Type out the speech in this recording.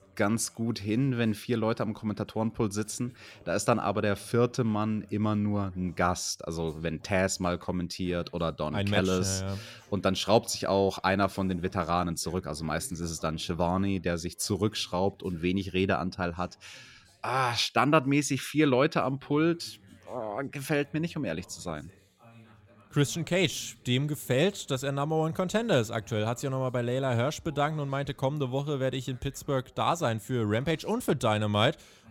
ganz gut hin, wenn vier Leute am Kommentatorenpult sitzen. Da ist dann aber der vierte Mann immer nur ein Gast. Also, wenn Taz mal kommentiert oder Don ein Callis. Match, ja, ja. Und dann schraubt sich auch einer von den Veteranen zurück. Also, meistens ist es dann Shivani, der sich zurückschraubt und wenig Redeanteil hat. Ah, standardmäßig vier Leute am Pult. Oh, gefällt mir nicht, um ehrlich zu sein. Christian Cage, dem gefällt, dass er Number One Contender ist aktuell. Hat sich ja nochmal bei Layla Hirsch bedankt und meinte, kommende Woche werde ich in Pittsburgh da sein für Rampage und für Dynamite.